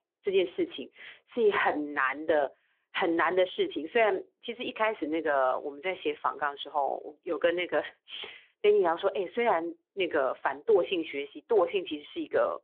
这件事情，是很难的。很难的事情。虽然其实一开始那个我们在写访稿的时候，有跟那个 Danny 聊说，哎、欸，虽然那个反惰性学习，惰性其实是一个